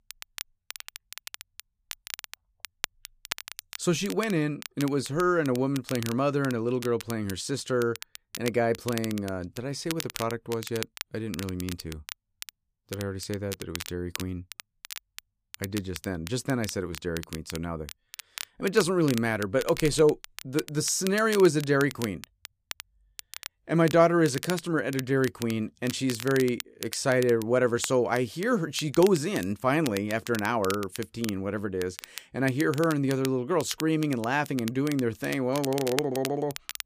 So she went in, and it was her and a woman playing her mother, and a little girl playing her sister, and a guy playing, uh did I say what the product was yet? I didn't really mean to. Did I already say that that it was Dairy Queen? I did just then. Just then I said it was Dairy Queen, so now the I mean it doesn't really matter, but okay, so the the scenario is a Dairy Queen. And my daughter is a customer at a Dairy Queen, and she's very excited or whatever. So I hear her, she goes in finally after an hour or fifteen, whatever it is, and I hear her and the other little girls screaming and laughing and doing their thing. Well,